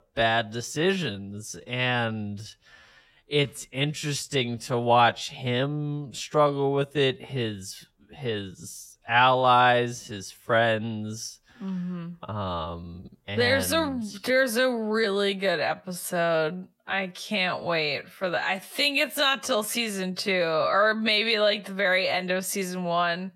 bad decisions and it's interesting to watch him struggle with it his his allies his friends mm-hmm. um, and... there's a there's a really good episode i can't wait for that i think it's not till season two or maybe like the very end of season one